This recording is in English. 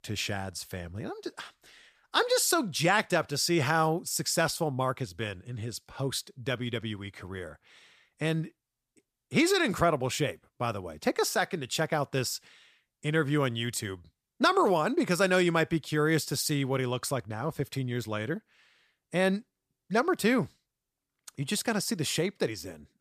to Shad's family. I'm just, I'm just so jacked up to see how successful Mark has been in his post WWE career, and. He's in incredible shape, by the way. Take a second to check out this interview on YouTube. Number 1 because I know you might be curious to see what he looks like now 15 years later. And number 2, you just got to see the shape that he's in.